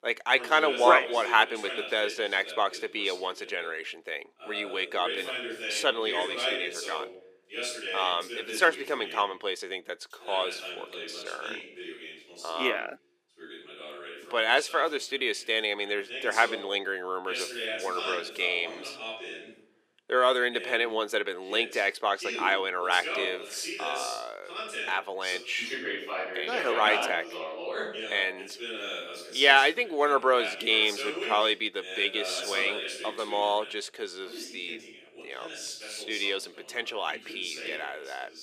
Like I kind of want right. what happened with Bethesda and Xbox to be a once a generation thing, where you wake up and suddenly all these studios are gone. Um, if it starts becoming commonplace, I think that's cause for concern. Um, yeah. But as for other studios standing, I mean, there's there have been lingering rumors of Warner Bros. Games. There are other independent ones that have been linked to Xbox, like IO Interactive, uh, Avalanche, and I hope Crytek, not. and yeah i think warner bros games would probably be the biggest swing of them all just because of the you know studios and potential ip you get out of that